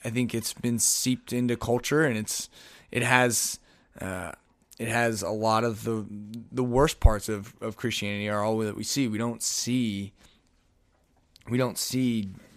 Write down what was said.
I think it's been seeped into culture and it's, it has, uh, it has a lot of the, the worst parts of, of, Christianity are all that we see. We don't see, we don't see